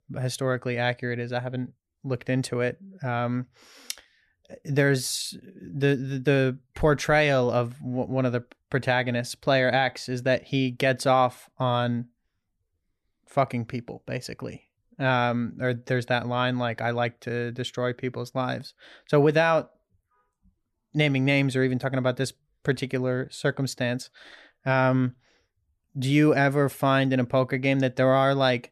historically accurate it is I haven't looked into it um, there's the, the the portrayal of w- one of the protagonists, player X, is that he gets off on fucking people, basically. Um, or there's that line like, "I like to destroy people's lives." So, without naming names or even talking about this particular circumstance, um, do you ever find in a poker game that there are like